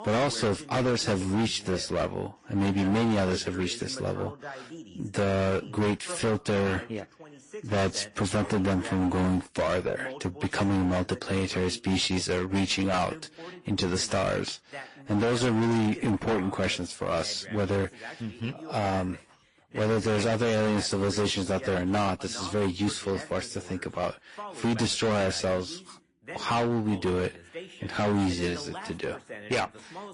But also, if others have reached this level, and maybe many others have reached this level, the great filter yeah. that prevented them from going farther to becoming a multiplanetary species or reaching out into the stars, and those are really important questions for us. Whether mm-hmm. um, whether there's other alien civilizations out there or not, this is very useful for us to think about. If we destroy ourselves, how will we do it, and how easy is it to do? yeah